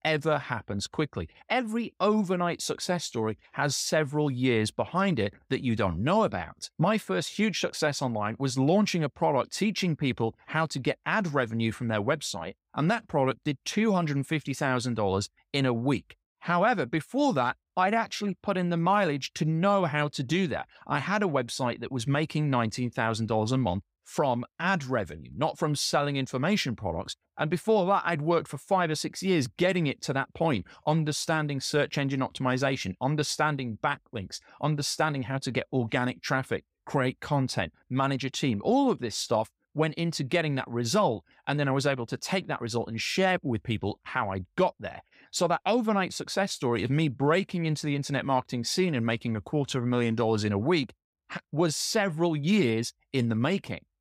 ever happens quickly. Every overnight success story has several years behind it that you don't know about. My first huge success online was launching a product teaching people how to get ad revenue from their website. And that product did $250,000 in a week. However, before that, I'd actually put in the mileage to know how to do that. I had a website that was making $19,000 a month. From ad revenue, not from selling information products. And before that, I'd worked for five or six years getting it to that point, understanding search engine optimization, understanding backlinks, understanding how to get organic traffic, create content, manage a team. All of this stuff went into getting that result. And then I was able to take that result and share with people how I got there. So that overnight success story of me breaking into the internet marketing scene and making a quarter of a million dollars in a week was several years in the making.